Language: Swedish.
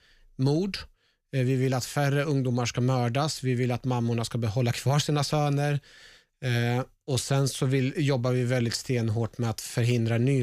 mord. Vi vill att färre ungdomar ska mördas. Vi vill att mammorna ska behålla kvar sina söner. Och Sen så vill, jobbar vi väldigt stenhårt med att förhindra